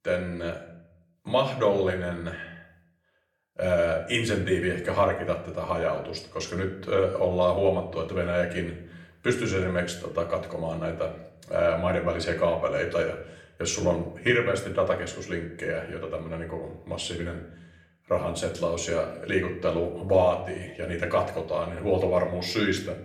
mahdollinen insentiivi ehkä harkita tätä hajautusta, koska nyt ollaan huomattu, että Venäjäkin pystyisi esimerkiksi katkomaan näitä maiden välisiä kaapeleita. Ja jos sulla on hirveästi datakeskuslinkkejä, joita tämmöinen niin kuin massiivinen rahan ja liikuttelu vaatii ja niitä katkotaan, niin huoltovarmuus syistä